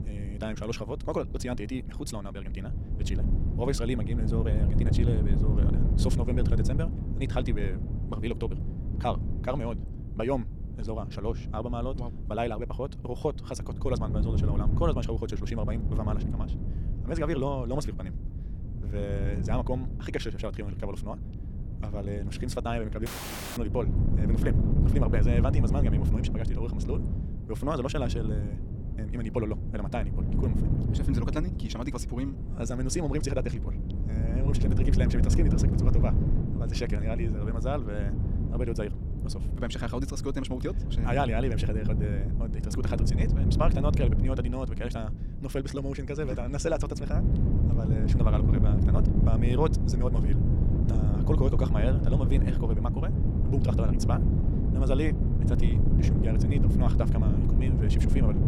הייתה עם שלוש שכבות. קודם כל, לא ציינתי, הייתי מחוץ לעונה בארגנטינה וצ'ילה. רוב הישראלים מגיעים לאזור ארגנטינה-צ'ילה באזור סוף נובמבר, תקלה דצמבר. אני התחלתי ב-4 באוקטובר. קר, קר מאוד. ביום, אזור ה-3-4 מעלות. Wow. בלילה הרבה פחות, רוחות חזקות כל הזמן באזור זה של העולם, כל הזמן יש לך רוחות של 30-40 ומעלה של קמ"ש. המזג האוויר לא, לא מסביר פנים, וזה היה המקום הכי קשה שאפשר להתחיל ממנו לרכב על אופנוע, אבל נושכים שפתיים ומקבלים לו ליפול, ונופלים, נופלים הרבה. זה הבנתי עם הזמן גם עם אופנועים שפגשתי לאורך המסלול, ואופנוע זה לא שאלה של אם אני אפול או לא, אלא מתי אני אפול, כי כולם נופלים. אני חושב זה לא קטלני, כי שמעתי כבר סיפורים. אז המנוסים אומרים שצריך לדעת איך ליפול. הם אומרים שיש להם את הטריקים שלהם. כשהם מתרסקים, להתרסק בצורה טובה. אבל זה שקר, נראה לי זה הרבה מזל והרבה להיות זהיר בסוף. ובהמשך היה לך עוד התרסקויות משמעותיות? ש... היה לי, היה לי בהמשך הדרך עוד, עוד התרסקות אחת רצינית. ומספר קטנות כאלה, בפניות עדינות וכאלה, שאתה נופל בסלו-מושן כזה, ואתה מנסה לעצור את עצמך. אבל שום דבר רע לא קורה בקטנות. במהירות זה מאוד מבהיל. אתה... הכל קורה כל כך מהר, אתה לא מבין איך קורה ומה קורה, ובום, טראחט על הרצפה. למזלי, יצאתי בלי שום פגיעה רצינית, האופנוע חטף כמה עיקומים ושפשופים, אבל